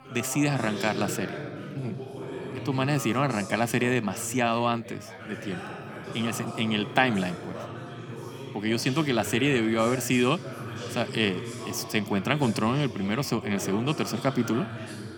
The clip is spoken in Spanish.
decides arrancar la serie, uh-huh. estos manes decidieron arrancar la serie demasiado antes de tiempo, en el, en el timeline, pues. Porque yo siento que la serie debió haber sido o sea, eh, es, Se encuentran con Tron en el, primero, en el segundo, tercer capítulo,